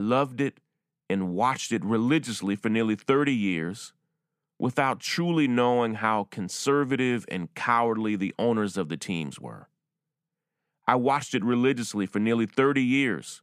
loved it and watched it religiously for nearly 30 years. Without truly knowing how conservative and cowardly the owners of the teams were, I watched it religiously for nearly 30 years